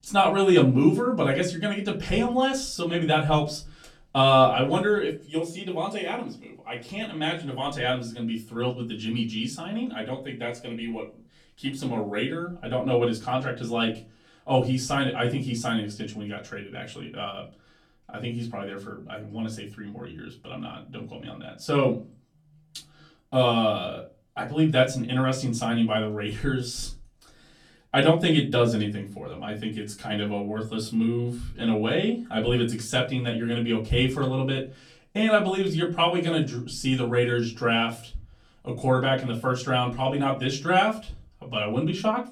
it's not really a mover, but I guess you're going to get to pay him less, so maybe that helps. Uh, I wonder if you'll see Devonte Adams move. I can't imagine Devonte Adams is going to be thrilled with the Jimmy G signing. I don't think that's going to be what keeps him a Raider. I don't know what his contract is like. Oh, he signed. I think he signed an extension when he got traded, actually. Uh, I think he's probably there for, I want to say three more years, but I'm not. Don't quote me on that. So uh, I believe that's an interesting signing by the Raiders. I don't think it does anything for them. I think it's kind of a worthless move in a way. I believe it's accepting that you're going to be okay for a little bit. And I believe you're probably going to dr- see the Raiders draft a quarterback in the first round, probably not this draft. But I wouldn't be shocked